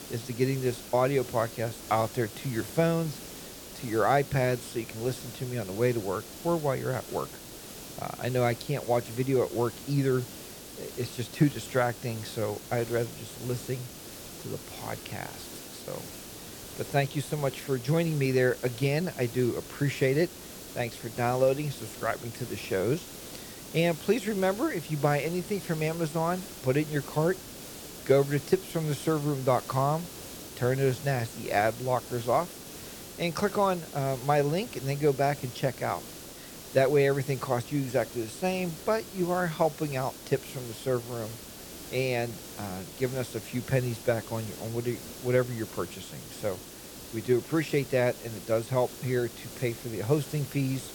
is to getting this audio podcast out there to your phones, to your iPads, so you can listen to me on the way to work or while you're at work. Uh, I know I can't watch video at work either. It's just too distracting. So I'd rather just listen to the podcast. So, but thank you so much for joining me there again. I do appreciate it. Thanks for downloading, subscribing to the shows. And please remember if you buy anything from Amazon, put it in your cart go over to tipsfromtheserverroom.com turn those nasty ad blockers off and click on uh, my link and then go back and check out that way everything costs you exactly the same but you are helping out tips from the server room and uh, giving us a few pennies back on your on whatever you're purchasing so we do appreciate that and it does help here to pay for the hosting fees